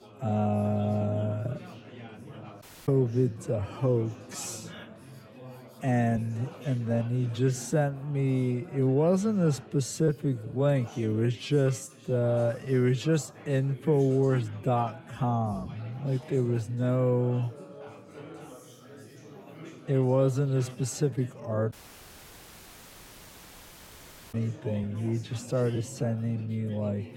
Uh COVID's a hoax. And and then he just sent me, it wasn't a specific link, it was just uh it was just Infowars.com. Like there was no, it wasn't a specific article, anything. He just started sending me